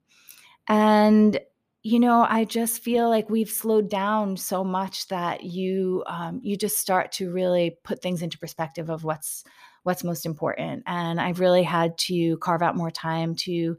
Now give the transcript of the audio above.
and you know i just feel like we've slowed down so much that you um, you just start to really put things into perspective of what's What's most important? And I've really had to carve out more time to